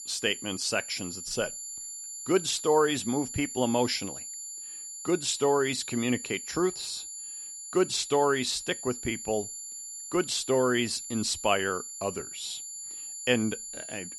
statements sections that said good stories move people emotionally good stories communicate truths good stories stick with people good stories inspire others and I,